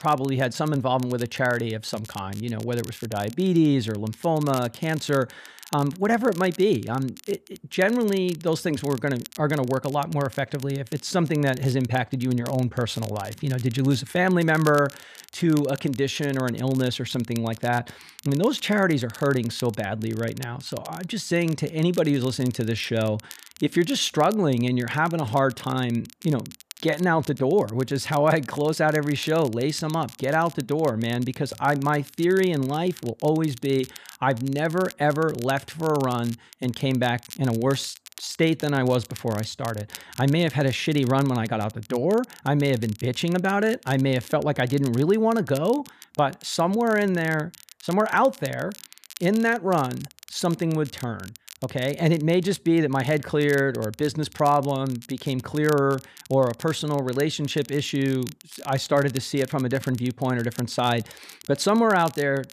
had some involvement with a charity of some kind you know whether it was for diabetes or lymphoma cancer um, whatever it might be. Um, it, it, generally, those things were going are gonna work a lot more effectively if it's something that has impacted you in your own personal life. You know, did you lose a family member to a condition or an illness or something like that? I mean, those charities are hurting so badly right now. So I'm just saying to anybody who's listening to this show, if you're just struggling and you're having a hard time, you know, getting out the door which is how i close out every show lace them up get out the door man because i my theory in life will always be i've never ever left for a run and came back in a worse state than i was before i started i may have had a shitty run when i got out the door i may have been bitching about it i may have felt like i didn't really want to go but somewhere in there somewhere out there in that run something would turn Okay. And it may just be that my head cleared or a business problem became clearer or a personal relationship issue. I started to see it from a different viewpoint or different side. But somewhere out there,